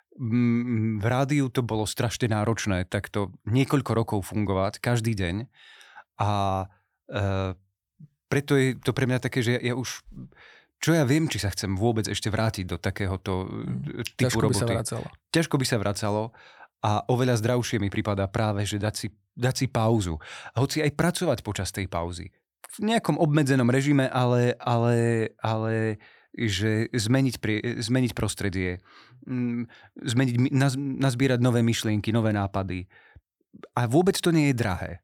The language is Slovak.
v rádiu to bolo strašne náročné takto niekoľko rokov fungovať každý deň a e, preto je to pre mňa také, že ja, ja už čo ja viem, či sa chcem vôbec ešte vrátiť do takéhoto mm, typu ťažko roboty. By sa ťažko by sa vracalo a oveľa zdravšie mi prípada práve že dať si dať si pauzu. A hoci aj pracovať počas tej pauzy v nejakom obmedzenom režime, ale ale ale že zmeniť, prie, zmeniť prostredie, zmeniť, nazbírať nové myšlienky, nové nápady. A vôbec to nie je drahé.